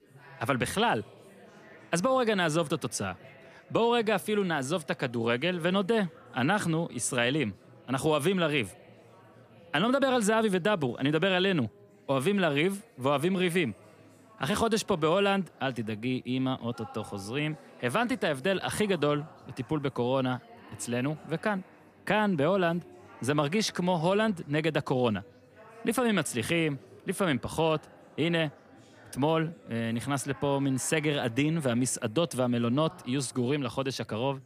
אבל בכלל. אז בואו רגע נעזוב את התוצאה. בואו רגע אפילו נעזוב את הכדורגל ונודה, אנחנו ישראלים, אנחנו אוהבים לריב. אני לא מדבר על זהבי אבי ודבור, אני מדבר עלינו. אוהבים לריב ואוהבים ריבים. אחרי חודש פה בהולנד, אל תדאגי, אימא, אוטוטו חוזרים, הבנתי את ההבדל הכי גדול בטיפול בקורונה אצלנו וכאן. כאן, בהולנד, זה מרגיש כמו הולנד נגד הקורונה. לפעמים מצליחים, לפעמים פחות, הנה. אתמול נכנס לפה מין סגר עדין והמסעדות והמלונות יהיו סגורים לחודש הקרוב.